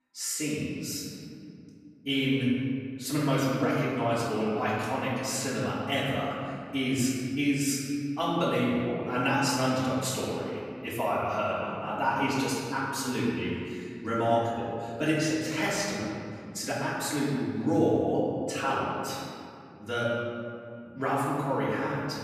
scenes mm-hmm in some of the most recognizable and iconic cinema ever is is unbelievable. And that's an underdog story, if I ever heard one. That, that is just absolutely remarkable. But it's a testament to the absolute raw talent that Ralph Macquarie had.